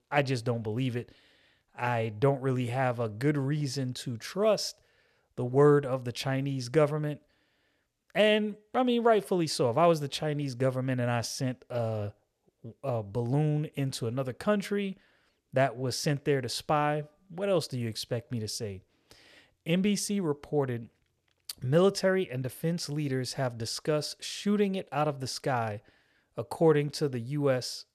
I just don't believe it. I don't really have a good reason to trust the word of the Chinese government. And I mean, rightfully so. If I was the Chinese government and I sent a, a balloon into another country that was sent there to spy, what else do you expect me to say? NBC reported military and defense leaders have discussed shooting it out of the sky. According to the U.S.,